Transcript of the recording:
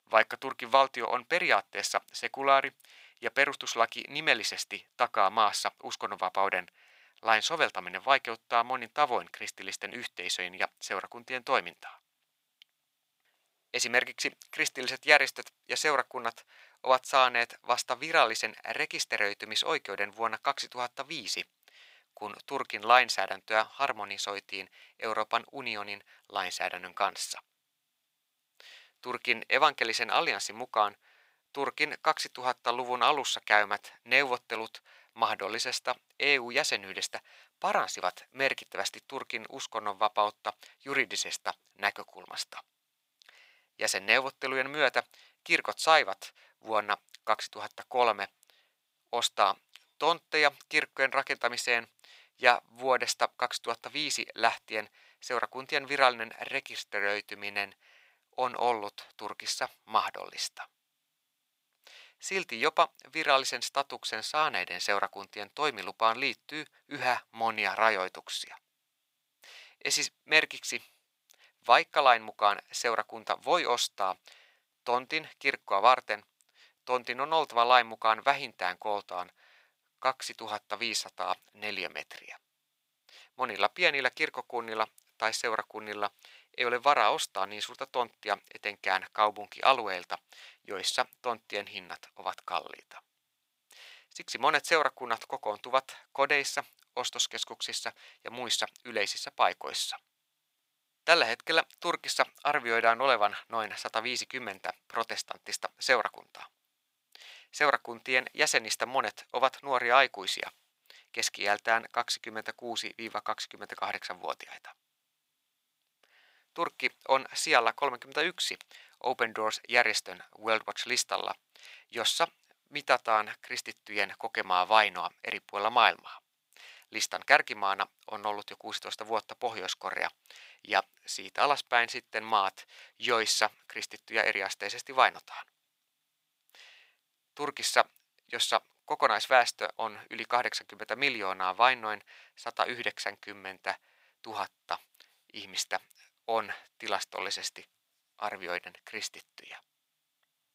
Vaikka Turkin valtio on periaatteessa sekulaari ja perustuslaki nimellisesti takaa maassa uskonnonvapauden, lain soveltaminen vaikeuttaa monin tavoin kristillisten yhteisöjen ja seurakuntien toimintaa. Esimerkiksi kristilliset järjestöt ja seurakunnat ovat saaneet vasta virallisen rekisteröitymisoikeuden vuonna 2005, kun Turkin lainsäädäntöä harmonisoitiin Euroopan unionin lainsäädännön kanssa. Turkin evankelisen alianssin mukaan Turkin 2000-luvun alussa käymät neuvottelut mahdollisesta EU-jäsenyydestä paransivat merkittävästi Turkin uskonnonvapautta juridisesta näkökulmasta. Jäsenneuvottelujen myötä kirkot saivat vuonna 2003 ostaa tontteja kirkkojen rakentamiseen, ja vuodesta 2005 lähtien seurakuntien virallinen rekisteröityminen on ollut Turkissa mahdollista. Silti jopa virallisen statuksen saaneiden seurakuntien toimilupaan liittyy yhä monia rajoituksia. Esimerkiksi vaikka lain mukaan seurakunta voi ostaa tontin kirkkoa varten, Tontin on oltava lain mukaan vähintään kooltaan 2504 metriä. Monilla pienillä kirkokunnilla tai seurakunnilla ei ole varaa ostaa niin suurta tonttia, etenkään kaupunkialueilta, joissa tonttien hinnat ovat kalliita. Siksi monet seurakunnat kokoontuvat kodeissa, ostoskeskuksissa ja muissa yleisissä paikoissa. Tällä hetkellä Turkissa arvioidaan olevan noin 150 protestanttista seurakuntaa. Seurakuntien jäsenistä monet ovat nuoria aikuisia, keskiältään 26-28-vuotiaita. Turkki on sijalla 31 Open Doors-järjestön World Watch-listalla, jossa mitataan kristittyjen kokemaa vainoa eri puolilla maailmaa. Listan kärkimaana on ollut jo 16 vuotta Pohjois-Korea ja siitä alaspäin sitten maat, joissa kristittyjä eriasteisesti vainotaan. Turkissa, jossa kokonaisväestö on yli 80 miljoonaa, vain noin 190 000 ihmistä on tilastollisesti arvioiden kristittyjä.